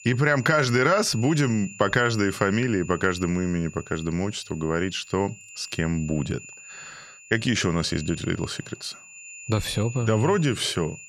и прям каждый раз будем по каждой фамилии, по каждому имени, по каждому отчеству говорить, что с кем будет. Какие еще у нас есть детьми Little Secrets? Да все, пожалуйста. Да вроде все.